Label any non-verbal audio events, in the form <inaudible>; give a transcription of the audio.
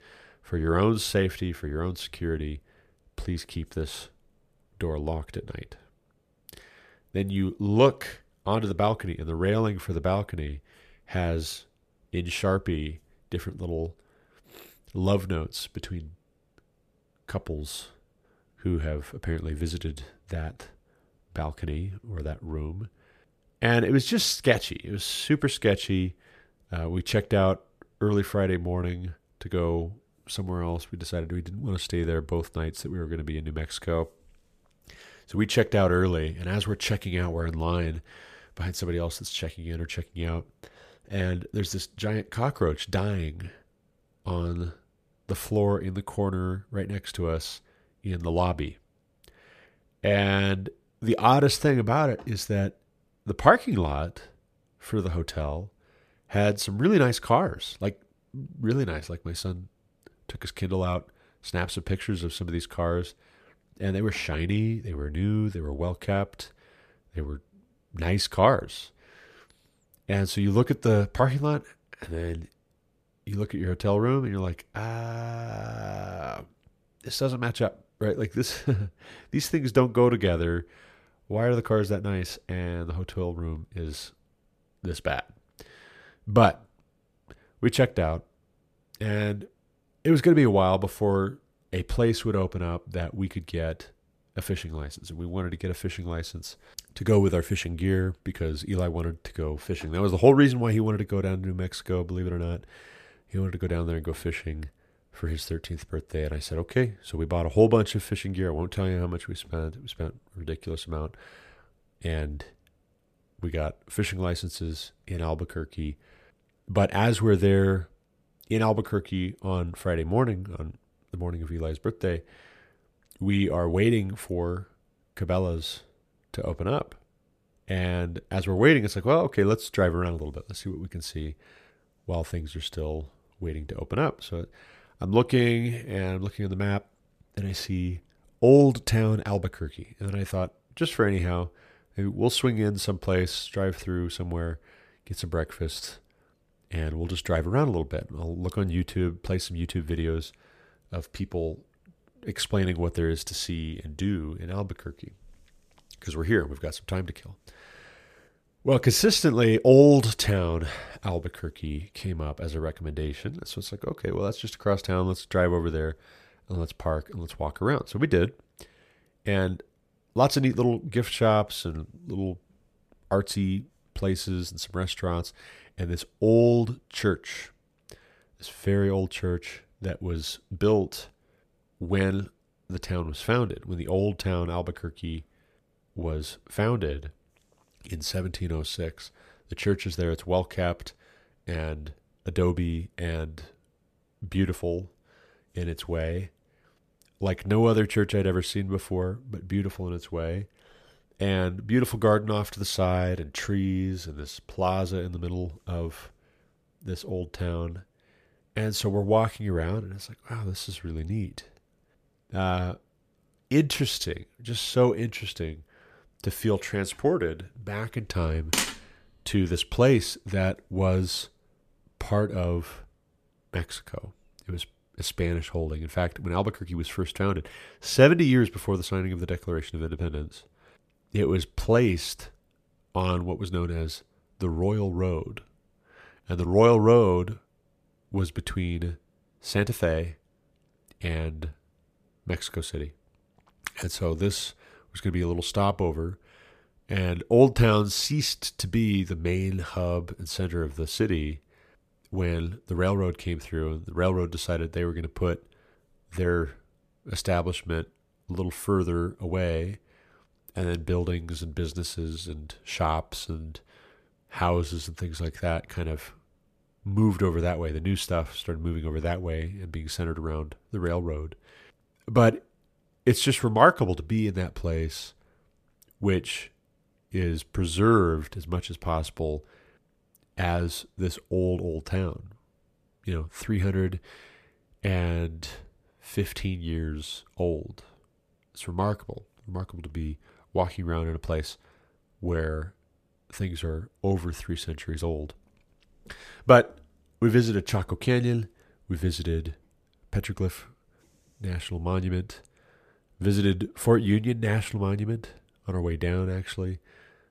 For your own safety, for your own security, please keep this door locked at night. Then you look onto the balcony, and the railing for the balcony has in Sharpie different little love notes between couples. Who have apparently visited that balcony or that room. And it was just sketchy. It was super sketchy. Uh, we checked out early Friday morning to go somewhere else. We decided we didn't want to stay there both nights that we were going to be in New Mexico. So we checked out early. And as we're checking out, we're in line behind somebody else that's checking in or checking out. And there's this giant cockroach dying on the floor in the corner right next to us. In the lobby. And the oddest thing about it is that the parking lot for the hotel had some really nice cars, like really nice. Like my son took his Kindle out, snaps of pictures of some of these cars, and they were shiny, they were new, they were well kept, they were nice cars. And so you look at the parking lot, and then you look at your hotel room, and you're like, ah, uh, this doesn't match up. Right? Like this, <laughs> these things don't go together. Why are the cars that nice and the hotel room is this bad? But we checked out, and it was going to be a while before a place would open up that we could get a fishing license. And we wanted to get a fishing license to go with our fishing gear because Eli wanted to go fishing. That was the whole reason why he wanted to go down to New Mexico, believe it or not. He wanted to go down there and go fishing. For his thirteenth birthday, and I said, okay. So we bought a whole bunch of fishing gear. I won't tell you how much we spent. We spent a ridiculous amount, and we got fishing licenses in Albuquerque. But as we're there in Albuquerque on Friday morning, on the morning of Eli's birthday, we are waiting for Cabela's to open up. And as we're waiting, it's like, well, okay, let's drive around a little bit. Let's see what we can see while things are still waiting to open up. So. I'm looking and I'm looking at the map, and I see Old Town Albuquerque. And then I thought, just for anyhow, maybe we'll swing in someplace, drive through somewhere, get some breakfast, and we'll just drive around a little bit. And I'll look on YouTube, play some YouTube videos of people explaining what there is to see and do in Albuquerque. Because we're here, we've got some time to kill. Well, consistently, Old Town Albuquerque came up as a recommendation. So it's like, okay, well, that's just across town. Let's drive over there and let's park and let's walk around. So we did. And lots of neat little gift shops and little artsy places and some restaurants. And this old church, this very old church that was built when the town was founded, when the Old Town Albuquerque was founded. In 1706, the church is there. It's well kept and adobe and beautiful in its way, like no other church I'd ever seen before, but beautiful in its way. And beautiful garden off to the side, and trees, and this plaza in the middle of this old town. And so we're walking around, and it's like, wow, this is really neat! Uh, interesting, just so interesting to feel transported back in time to this place that was part of Mexico it was a spanish holding in fact when albuquerque was first founded 70 years before the signing of the declaration of independence it was placed on what was known as the royal road and the royal road was between santa fe and mexico city and so this was going to be a little stopover, and Old Town ceased to be the main hub and center of the city when the railroad came through. The railroad decided they were going to put their establishment a little further away, and then buildings and businesses and shops and houses and things like that kind of moved over that way. The new stuff started moving over that way and being centered around the railroad, but. It's just remarkable to be in that place, which is preserved as much as possible as this old, old town. You know, 315 years old. It's remarkable. Remarkable to be walking around in a place where things are over three centuries old. But we visited Chaco Canyon, we visited Petroglyph National Monument visited Fort Union National Monument on our way down actually,